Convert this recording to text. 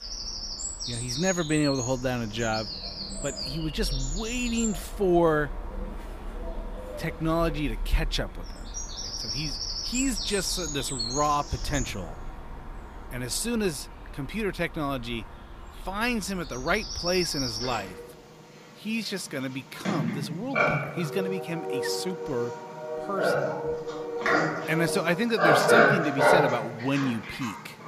You know, he's never been able to hold down a job, but he was just waiting for technology to catch up with him. Right? So he's he's just this raw potential, and as soon as computer technology finds him at the right place in his life, he's just going to become this world beater. He's going to become a super person. And so I think that there's something to be said about when you peak.